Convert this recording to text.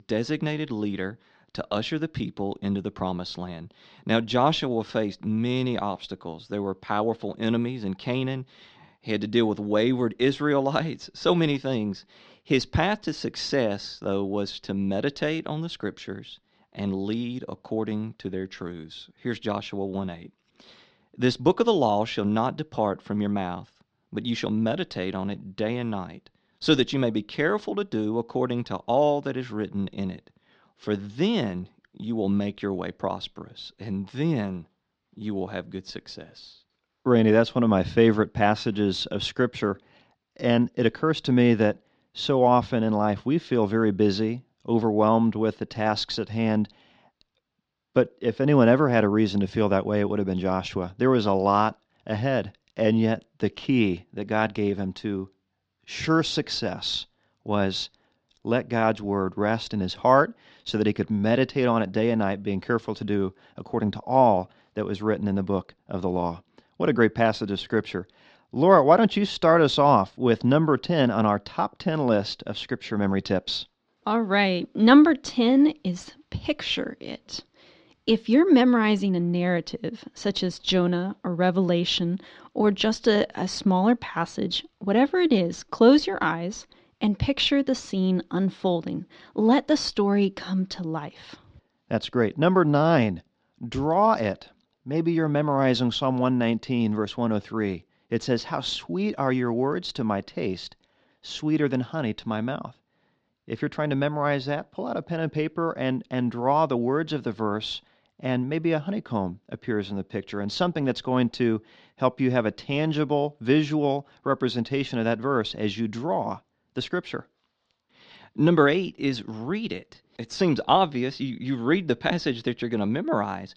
designated leader. To usher the people into the promised land. Now, Joshua faced many obstacles. There were powerful enemies in Canaan. He had to deal with wayward Israelites, so many things. His path to success, though, was to meditate on the scriptures and lead according to their truths. Here's Joshua 1 8. This book of the law shall not depart from your mouth, but you shall meditate on it day and night, so that you may be careful to do according to all that is written in it. For then you will make your way prosperous, and then you will have good success. Rainey, that's one of my favorite passages of Scripture. And it occurs to me that so often in life we feel very busy, overwhelmed with the tasks at hand. But if anyone ever had a reason to feel that way, it would have been Joshua. There was a lot ahead. And yet the key that God gave him to sure success was. Let God's word rest in his heart so that he could meditate on it day and night, being careful to do according to all that was written in the book of the law. What a great passage of scripture. Laura, why don't you start us off with number 10 on our top 10 list of scripture memory tips? All right. Number 10 is picture it. If you're memorizing a narrative such as Jonah or Revelation or just a, a smaller passage, whatever it is, close your eyes. And picture the scene unfolding. Let the story come to life. That's great. Number nine, draw it. Maybe you're memorizing Psalm 119, verse 103. It says, How sweet are your words to my taste, sweeter than honey to my mouth. If you're trying to memorize that, pull out a pen and paper and, and draw the words of the verse, and maybe a honeycomb appears in the picture, and something that's going to help you have a tangible, visual representation of that verse as you draw the scripture number eight is read it it seems obvious you, you read the passage that you're going to memorize